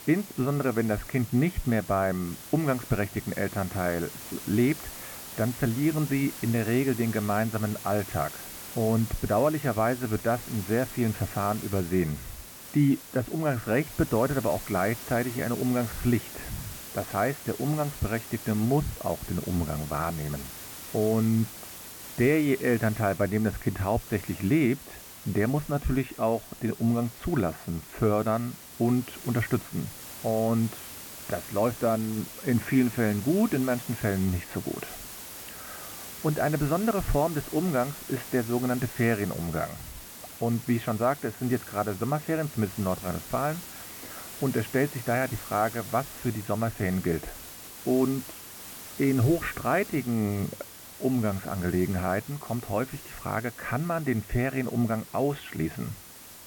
Insbesondere wenn das Kind nicht mehr beim umgangsberechtigten Elternteil lebt, dann verlieren sie in der Regel den gemeinsamen Alltag. Und bedauerlicherweise wird das in sehr vielen Verfahren übersehen. Die, das Umgangsrecht bedeutet aber auch gleichzeitig eine Umgangspflicht. Das heißt, der Umgangsberechtigte muss auch den Umgang wahrnehmen. Und der je Elternteil, bei dem das Kind hauptsächlich lebt, der muss natürlich auch den Umgang zulassen, fördern und unterstützen. Und das läuft dann in vielen Fällen gut, in manchen Fällen nicht so gut. Und eine besondere Form des Umgangs ist der sogenannte Ferienumgang. Und wie ich schon sagte, es sind jetzt gerade Sommerferien, zumindest in Nordrhein-Westfalen. Und es stellt sich daher die Frage, was für die Sommerferien gilt. Und in hochstreitigen Umgangsangelegenheiten kommt häufig die Frage, kann man den Ferienumgang ausschließen?